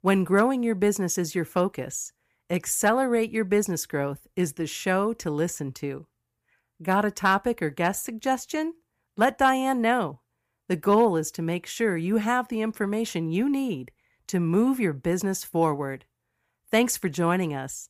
when growing your business is your focus accelerate your business growth is the show to listen to got a topic or guest suggestion let diane know the goal is to make sure you have the information you need to move your business forward thanks for joining us